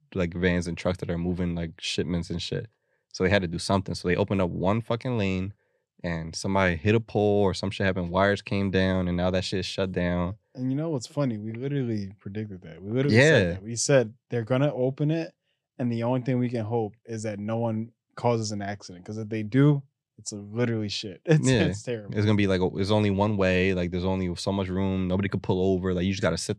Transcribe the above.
Like vans and trucks that are moving like shipments and shit, so they had to do something. So they opened up one fucking lane, and somebody hit a pole or some shit happened. Wires came down, and now that shit is shut down. And you know what's funny? We literally predicted that. We literally yeah. Said that. We said they're gonna open it, and the only thing we can hope is that no one causes an accident because if they do, it's a literally shit. It's, yeah. it's terrible. It's gonna be like it's only one way. Like there's only so much room. Nobody could pull over. Like you just gotta